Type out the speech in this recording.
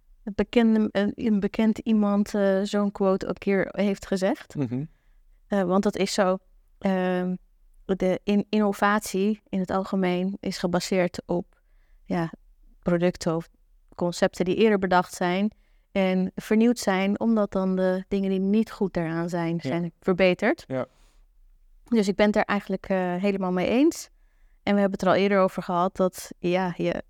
Bekend, een, een bekend iemand uh, zo'n quote ook hier heeft gezegd. Mm-hmm. Uh, want dat is zo. Uh, de in, innovatie in het algemeen is gebaseerd op ja, producten of concepten... die eerder bedacht zijn en vernieuwd zijn... omdat dan de dingen die niet goed daaraan zijn, ja. zijn verbeterd. Ja. Dus ik ben het er eigenlijk uh, helemaal mee eens. En we hebben het er al eerder over gehad dat ja, je,